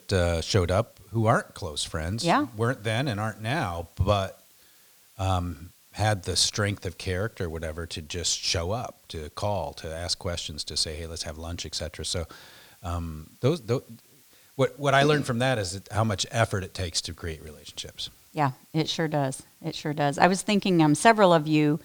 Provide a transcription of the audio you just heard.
uh showed up who aren't close friends. Yeah, weren't then and aren't now, but um had the strength of character, or whatever, to just show up, to call, to ask questions, to say, hey, let's have lunch, etc. So um, those those what what I learned from that is that how much effort it takes to create relationships. Yeah, it sure does. It sure does. I was thinking, um, several of you